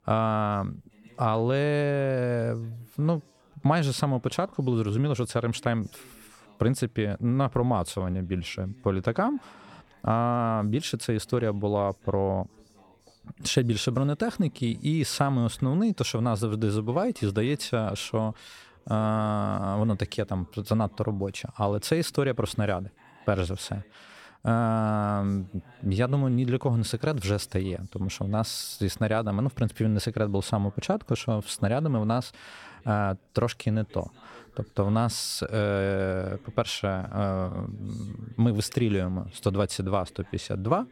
А, але ну, майже з самого початку було зрозуміло, що це Рамштайн в принципі на промацування більше по літакам. А більше ця історія була про ще більше бронетехніки, і саме основне, то що в нас завжди забувають, і здається, що а, воно таке там занадто робоче, але це історія про снаряди. Перш за все, я думаю, ні для кого не секрет вже стає. Тому що в нас зі снарядами, ну, в принципі, він не секрет був самого початку, що з снарядами в нас трошки не то. Тобто, в нас, по-перше, ми вистрілюємо 122